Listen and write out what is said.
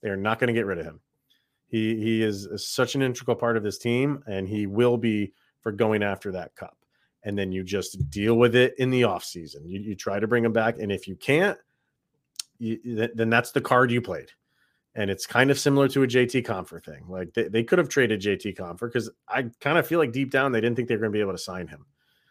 are not going to get rid of him. He, he is a, such an integral part of this team, and he will be for going after that cup. And then you just deal with it in the offseason. You, you try to bring him back. And if you can't, you, then that's the card you played. And it's kind of similar to a JT Confer thing. Like they, they could have traded JT Confer because I kind of feel like deep down they didn't think they were going to be able to sign him.